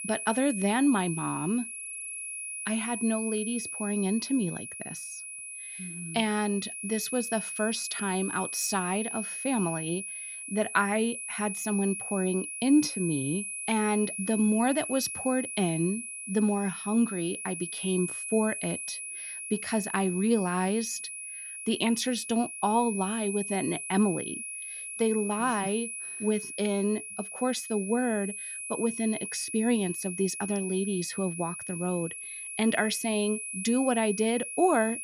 But other than my mom, I had no ladies pouring into me like this. Mm-hmm. And this was the first time outside of family that I had someone pouring into me. And the more that was poured in, the more hungry I became for it because I realized the answers don't all lie within Emily. They lie within, of course, the word, but within experience of these other ladies who have walked the road and are saying, Do what I did or